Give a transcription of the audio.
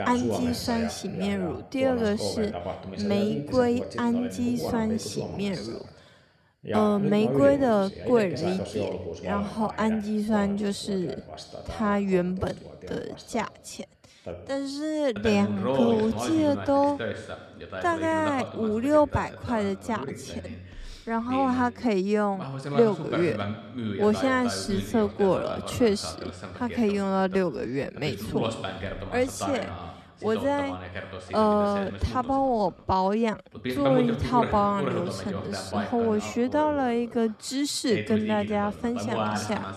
氨基酸洗面乳，第二个是玫瑰氨基酸洗面乳。呃，玫瑰的贵了一点，然后氨基酸就是。它原本的价钱，但是两个我记得都大概五六百块的价钱，然后它可以用六个月。我现在实测过了，确实它可以用到六个月，没错。而且我在呃，他帮我保养做一套保养流程的时候，我学到了一个知识，跟大家分享一下